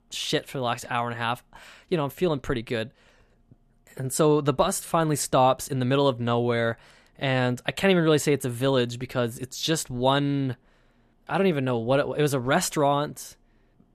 shit for the last hour and a half you know i'm feeling pretty good and so the bus finally stops in the middle of nowhere and i can't even really say it's a village because it's just one i don't even know what it, it was a restaurant